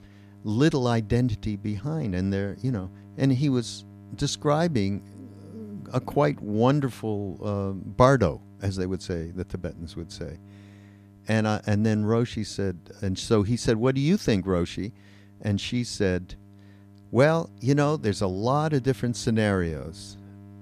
little identity behind. And there, you know. And he was describing a quite wonderful uh, bardo, as they would say, the Tibetans would say. And uh, and then Roshi said, and so he said, "What do you think, Roshi?" And she said, "Well, you know, there's a lot of different scenarios."